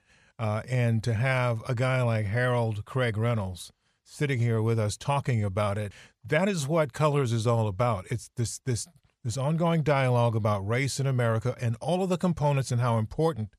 uh, and to have a guy like Harold Craig Reynolds sitting here with us talking about it, that is what Colors is all about. It's this, this, this ongoing dialogue about race in America and all of the components and how important